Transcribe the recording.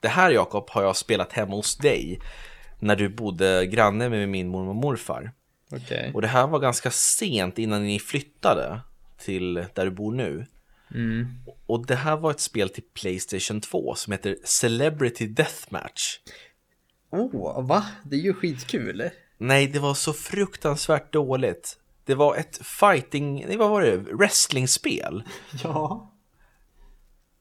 Det här, Jakob, har jag spelat hemma hos dig när du bodde granne med min mormor och morfar. Okej. Okay. Och det här var ganska sent innan ni flyttade till där du bor nu. Mm. Och det här var ett spel till Playstation 2 som heter Celebrity Deathmatch. Åh, oh, vad Det är ju skitkul. Nej, det var så fruktansvärt dåligt. Det var ett fighting, vad var det? Wrestling-spel. Ja.